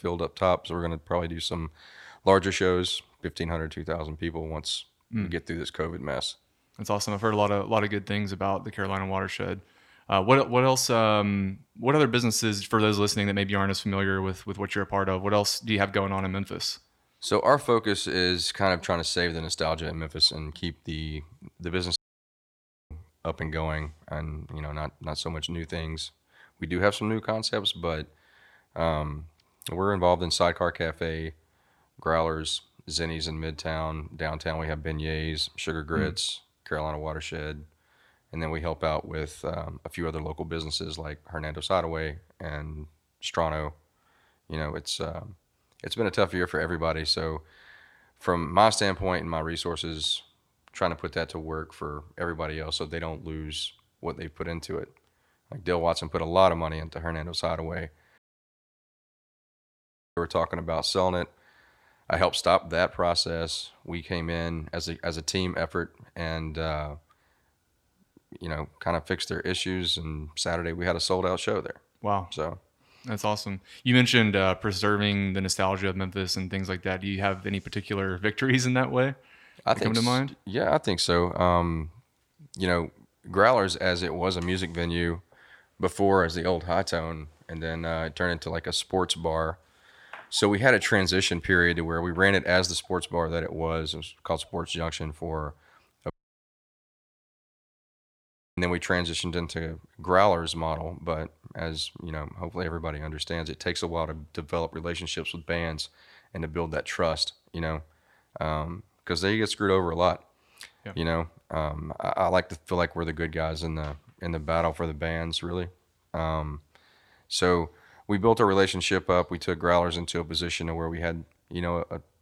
up top, so we're going to probably do some larger shows, 1500, 2000 people. Once mm. we get through this COVID mess. That's awesome. I've heard a lot of, a lot of good things about the Carolina watershed. Uh, what, what else, um, what other businesses for those listening that maybe aren't as familiar with, with what you're a part of, what else do you have going on in Memphis? So our focus is kind of trying to save the nostalgia in Memphis and keep the, the businesses up and going and, you know, not, not so much new things. We do have some new concepts, but, um, we're involved in sidecar cafe, growlers, Zenni's in midtown downtown. We have beignets, sugar grits, mm-hmm carolina watershed and then we help out with um, a few other local businesses like hernando sideway and strano you know it's uh, it's been a tough year for everybody so from my standpoint and my resources trying to put that to work for everybody else so they don't lose what they put into it like dale watson put a lot of money into hernando sideway they were talking about selling it I helped stop that process. We came in as a, as a team effort and, uh, you know, kind of fixed their issues. And Saturday we had a sold-out show there. Wow. So That's awesome. You mentioned uh, preserving the nostalgia of Memphis and things like that. Do you have any particular victories in that way that I think, come to mind? Yeah, I think so. Um, you know, Growlers, as it was a music venue before as the old high tone, and then uh, it turned into like a sports bar. So we had a transition period to where we ran it as the sports bar that it was. It was called Sports Junction for about and then we transitioned into growler's model. But as you know, hopefully everybody understands, it takes a while to develop relationships with bands and to build that trust. You know, because um, they get screwed over a lot. Yeah. You know, um, I, I like to feel like we're the good guys in the in the battle for the bands. Really, um, so we built our relationship up. We took growlers into a position where we had, you know, a